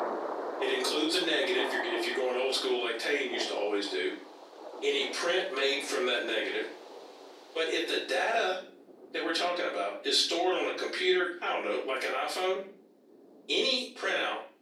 it includes a negative, if you're, if you're going old school like Tane used to always do, any print made from that negative. But if the data, that we're talking about is stored on a computer, I don't know, like an iPhone. Any printout